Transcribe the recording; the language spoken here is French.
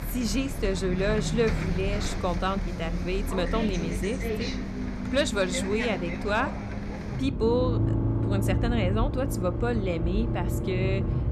si j'ai ce jeu-là, je le voulais, je suis contente qu'il est arrivé. Tu sais, mettons, Nemesis, tu sais. Puis là, je vais le jouer avec toi, puis pour, pour une certaine raison, toi, tu vas pas l'aimer parce que...